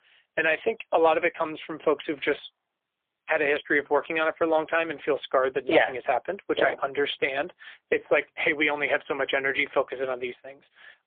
and i think a lot of it comes from folks who've just had a history of working on it for a long time and feel scarred that nothing yes. has happened, which yeah. I understand. It's like, hey, we only have so much energy. Focus it on these things.